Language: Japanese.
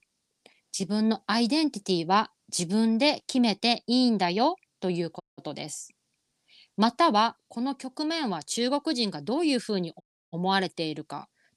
自分のアイデンティティィは自分でで決めていいいんだよととうことです。またはこの局面は中国人がどういうふうに思われているか